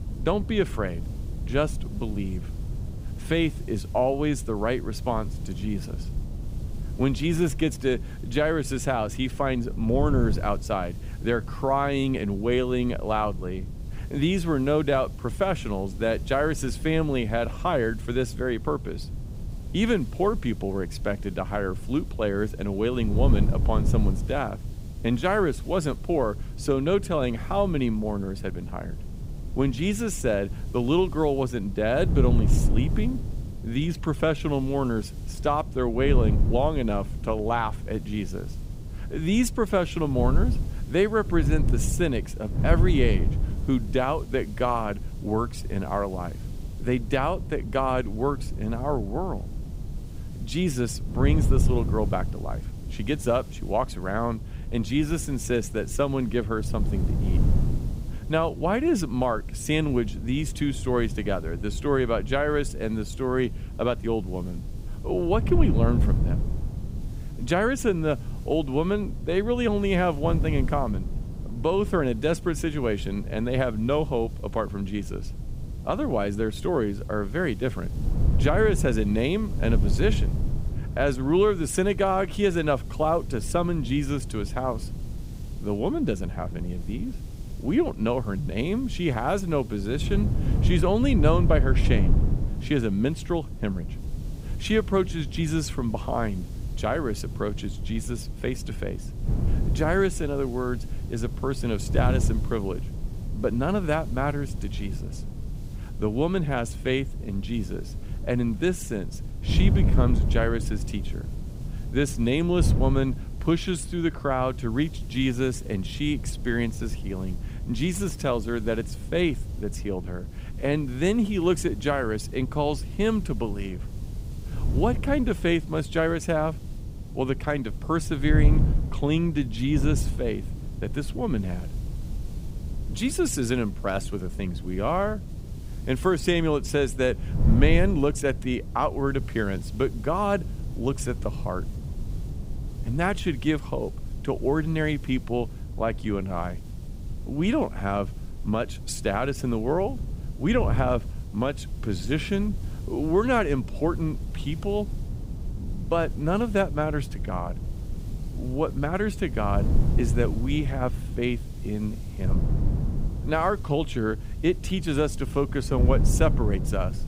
Don't be afraid, just believe. Faith is always the right response to Jesus. When Jesus gets to Jairus's house, he finds mourners outside. They're crying and wailing loudly. These were no doubt professionals that Jairus's family had hired for this very purpose. Even poor people were expected to hire flute players and a wailing woman upon someone's death, and Jairus wasn't poor, so no telling how many mourners had been hired. When Jesus said the little girl wasn't dead, but only sleeping, these professional mourners stopped their wailing long enough to laugh at Jesus. These professional mourners, they represent the cynics of every age who doubt that God works in our life. They doubt that God works in our world. Jesus brings this little girl back to life. She gets up, she walks around, and Jesus insists that someone give her something to eat. Now, why does Mark sandwich these two stories together, the story about Jairus and the story about the old woman? What can we learn from them? Jairus and the old woman, they really only have one thing in common. Both are in a desperate situation and they have no hope apart from Jesus. Otherwise, their stories are very different. Jairus has a name and a position. As ruler of the synagogue, he has enough clout to summon Jesus to his house. The woman doesn't have any of these. We don't know her name. She has no position. She's only known by her shame. She has a menstrual hemorrhage. She approaches Jesus from behind. Jairus approaches Jesus face to face. Jairus, in other words, is a person of status and privilege. But none of that matters to Jesus. The woman has faith in Jesus, and in this sense, she becomes Jairus' teacher. This nameless woman pushes through the crowd to reach Jesus and she experiences healing. And Jesus tells her that it's faith that's healed her. And then he looks at Jairus and calls him to believe. What kind of faith must Jairus have? Well, the kind of persevering, cling to Jesus faith that this woman had. Jesus isn't impressed with the things we are. In 1 Samuel, it says that man looks at the outward appearance, but God looks at the heart. And that should give hope to ordinary people like you and I. We don't have much status in the world. We don't have much position. We're not important people, but none of that matters to God. What matters to God is that we have faith in him. Now our culture, it teaches us to focus on what separates us.